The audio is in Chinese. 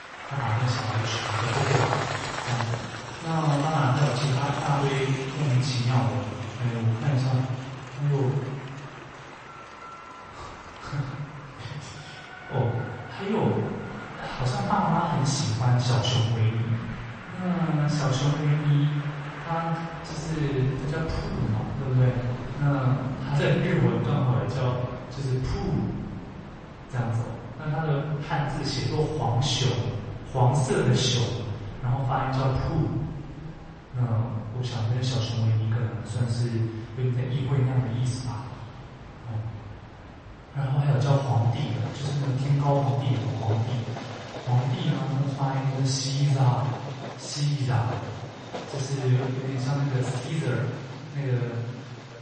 他把那个小孩取名叫库库娃，这样子。那当然还有其他一大堆莫名其妙的，哎，我看一下，还有，等一下，哦，还有，好像爸妈很喜欢小熊维尼。那小熊维尼，他。就是它叫“铺嘛，对不对？那它的日文刚好也叫就是“噗”，这样子、哦、那它的汉字写作“黄熊”，黄色的熊，然后发音叫、Poo “铺那我想跟小熊维尼可能算是有点在意会那样的意思吧，哦、嗯。然后还有叫“皇帝”的，就是那个“天高皇帝远”的皇帝。皇帝呢，它的发音就是西“西扎西扎”。就是有有点像那个 Cesar，那个